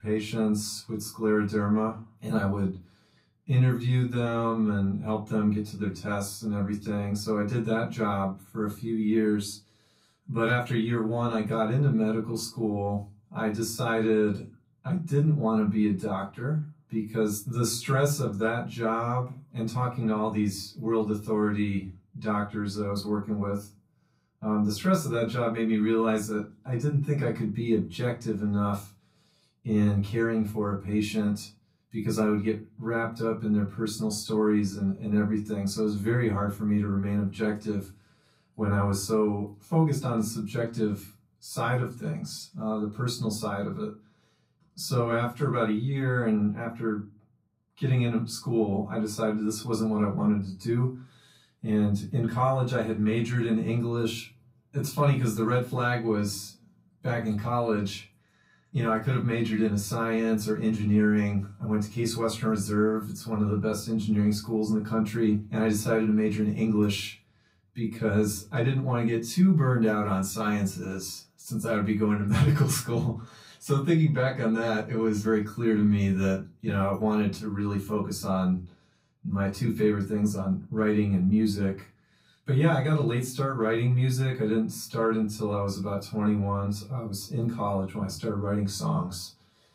patients with scleroderma and I would interview them and help them get to their tests and everything so i did that job for a few years but after year one i got into medical school i decided i didn't want to be a doctor because the stress of that job and talking to all these world authority doctors that i was working with um, the stress of that job made me realize that i didn't think i could be objective enough in caring for a patient because I would get wrapped up in their personal stories and, and everything. So it was very hard for me to remain objective when I was so focused on the subjective side of things, uh, the personal side of it. So after about a year and after getting into school, I decided this wasn't what I wanted to do. And in college, I had majored in English. It's funny because the red flag was back in college. You know, I could have majored in a science or engineering. I went to Case Western Reserve. It's one of the best engineering schools in the country, and I decided to major in English because I didn't want to get too burned out on sciences since I would be going to medical school. So thinking back on that, it was very clear to me that, you know, I wanted to really focus on my two favorite things on writing and music. But yeah, I got a late start writing music. I didn't start until I was about 21. So I was in college when I started writing songs.